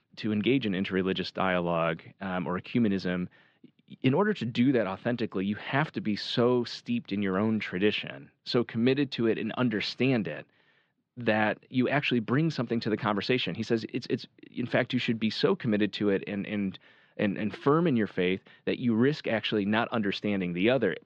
to engage in interreligious dialogue um, or ecumenism, in order to do that authentically, you have to be so steeped in your own tradition, so committed to it and understand it that you actually bring something to the conversation he says it's, it's in fact you should be so committed to it and, and, and, and firm in your faith that you risk actually not understanding the other